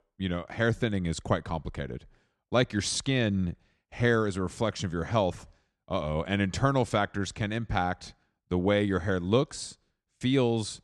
you know, hair thinning is quite complicated. Like your skin, hair is a reflection of your health uh-oh and internal factors can impact the way your hair looks feels